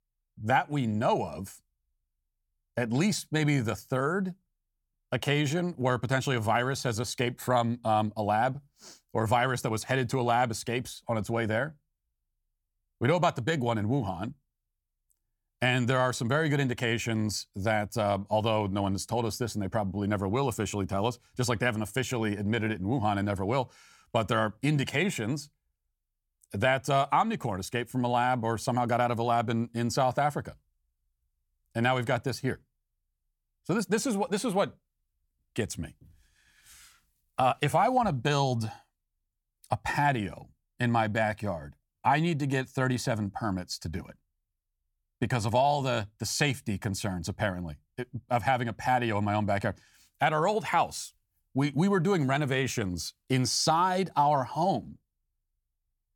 that we know of at least maybe the third occasion where potentially a virus has escaped from um, a lab or a virus that was headed to a lab escapes on its way there we know about the big one in Wuhan and there are some very good indications that uh, although no one has told us this and they probably never will officially tell us just like they haven't officially admitted it in Wuhan and never will but there are indications that uh, Omnicorn escaped from a lab or somehow got out of a lab in in South Africa and now we've got this here so this this is what this is what Gets me. Uh, if I want to build a patio in my backyard, I need to get 37 permits to do it because of all the, the safety concerns, apparently, it, of having a patio in my own backyard. At our old house, we, we were doing renovations inside our home,